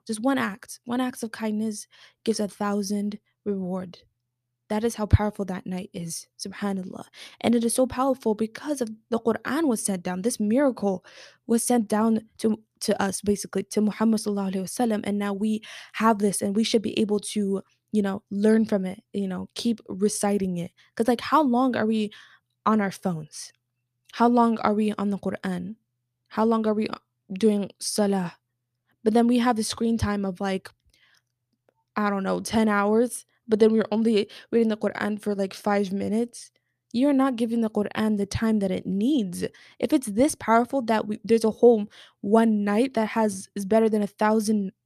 just one act one act of kindness gives a thousand reward that is how powerful that night is subhanallah and it is so powerful because of the quran was sent down this miracle was sent down to, to us basically to muhammad sallallahu alaihi wasallam and now we have this and we should be able to you know learn from it you know keep reciting it because like how long are we on our phones how long are we on the quran how long are we on doing salah but then we have the screen time of like i don't know 10 hours but then we're only reading the quran for like five minutes you are not giving the quran the time that it needs if it's this powerful that we, there's a whole one night that has is better than a thousand